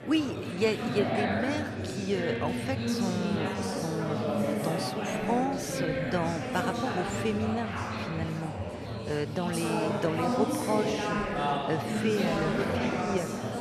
Oui, il y, y a des mères qui, euh, en fait, sont, sont en souffrance dans, par rapport au féminin, finalement. Euh, dans, les, dans les reproches euh, faits à leur fille,